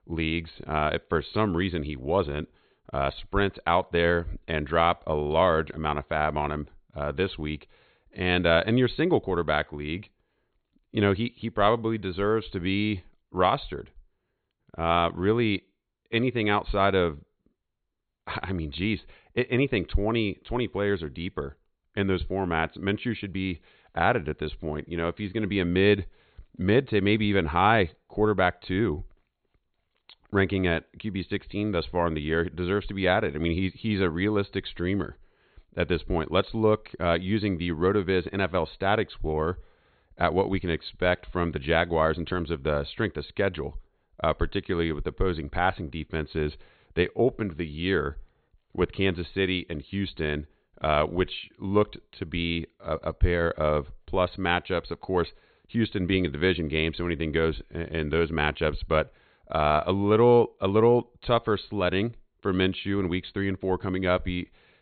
leagues. Uh, if for some reason he wasn't, uh, sprint out there and drop a large amount of fab on him. Uh, this week and uh, in your single quarterback league you know he, he probably deserves to be rostered uh, really anything outside of i mean geez anything 20, 20 players or deeper in those formats Menchu should be added at this point you know if he's going to be a mid mid to maybe even high quarterback two ranking at qb16 thus far in the year deserves to be added i mean he's, he's a realistic streamer at this point let's look uh, using the rotoviz nfl statics war at what we can expect from the jaguars in terms of the strength of schedule uh, particularly with opposing passing defenses they opened the year with kansas city and houston uh, which looked to be a, a pair of plus matchups of course houston being a division game so anything goes in, in those matchups but uh, a, little, a little tougher sledding for minshew in weeks three and four coming up he,